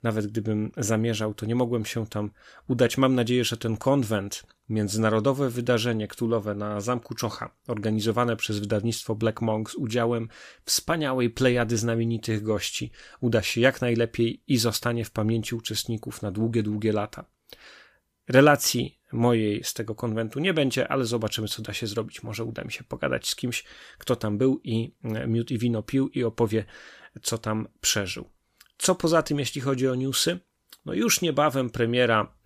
nawet gdybym zamierzał, to nie mogłem się tam udać. Mam nadzieję, że ten konwent międzynarodowe wydarzenie kultowe na Zamku Czocha, organizowane przez wydawnictwo Black Monks z udziałem wspaniałej Plejady znamienitych gości, uda się jak najlepiej i zostanie w pamięci uczestników na długie, długie lata. Relacji mojej z tego konwentu nie będzie, ale zobaczymy, co da się zrobić. Może uda mi się pogadać z kimś, kto tam był i miód i wino pił i opowie, co tam przeżył. Co poza tym, jeśli chodzi o newsy? No, już niebawem premiera